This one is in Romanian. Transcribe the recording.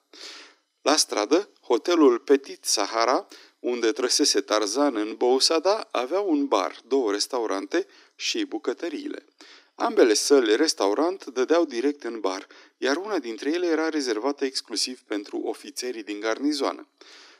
La stradă, hotelul Petit Sahara, unde trăsese Tarzan în Bousada, avea un bar, două restaurante și bucătăriile. Ambele săli restaurant dădeau direct în bar, iar una dintre ele era rezervată exclusiv pentru ofițerii din garnizoană.